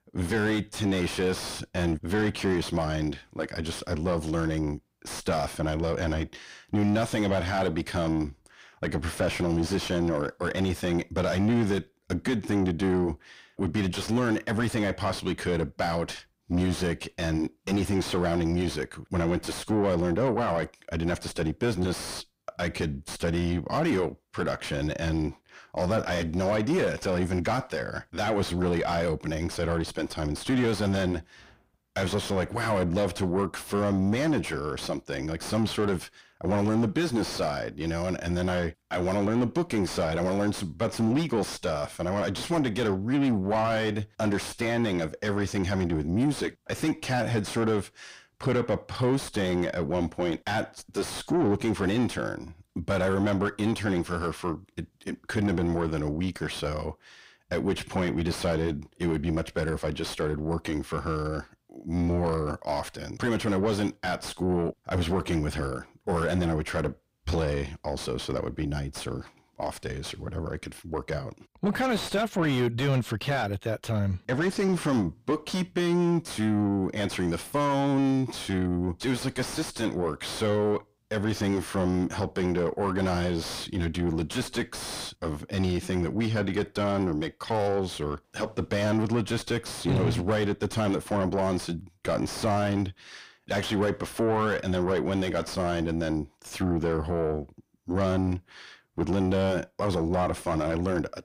very tenacious and very curious mind. Like I just I love learning stuff and I love and I knew nothing about how to become like a professional musician or or anything, but I knew that a good thing to do would be to just learn everything I possibly could about music and anything surrounding music. When I went to school I learned, oh wow, I, I didn't have to study business. I could study audio production and all that I had no idea until I even got there. That was really eye-opening because I'd already spent time in studios. And then I was also like, wow, I'd love to work for a manager or something, like some sort of I want to learn the business side, you know, and, and then I I want to learn the booking side. I want to learn some, about some legal stuff. And I want I just wanted to get a really wide understanding of everything having to do with music. I think Kat had sort of put up a posting at one point at the school looking for an intern but i remember interning for her for it, it couldn't have been more than a week or so at which point we decided it would be much better if i just started working for her more often pretty much when i wasn't at school i was working with her or and then i would try to play also so that would be nights or off days or whatever i could work out what kind of stuff were you doing for cat at that time everything from bookkeeping to answering the phone to it was like assistant work so everything from helping to organize you know do logistics of anything that we had to get done or make calls or help the band with logistics you mm-hmm. know it was right at the time that foreign blondes had gotten signed actually right before and then right when they got signed and then through their whole run with linda that was a lot of fun i learned a